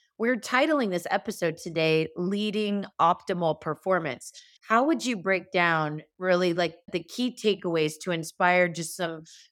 we're titling this episode today leading optimal performance how would you break down really like the key takeaways to inspire just some